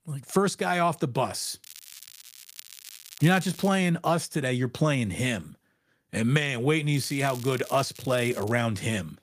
Like first guy off the bus. You're not just playing us today, you're playing him. And man, waiting you see how good us play around him.